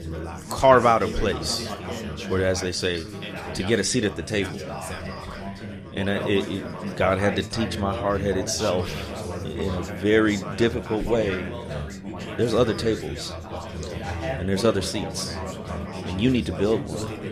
carve out a place, or as they say, to get a seat at the table. And it, it, God had to teach my hard headed self in a very difficult way there's other tables and there's other seats, and you need to build one.